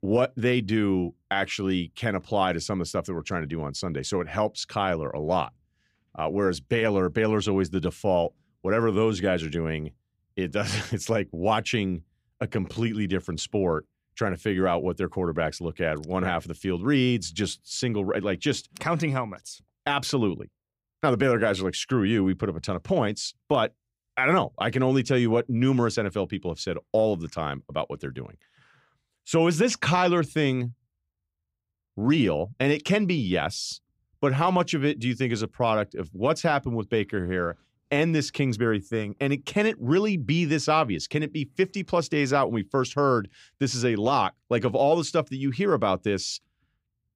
What they do actually can apply to some of the stuff that we're trying to do on Sunday, so it helps Kyler a lot. Uh, whereas Baylor, Baylor's always the default. Whatever those guys are doing, it does It's like watching a completely different sport, trying to figure out what their quarterbacks look at. One half of the field reads just single, like just counting helmets. Absolutely. Now the Baylor guys are like, "Screw you!" We put up a ton of points, but I don't know. I can only tell you what numerous NFL people have said all of the time about what they're doing. So, is this Kyler thing real? And it can be yes, but how much of it do you think is a product of what's happened with Baker here and this Kingsbury thing? And it, can it really be this obvious? Can it be 50 plus days out when we first heard this is a lock? Like, of all the stuff that you hear about this,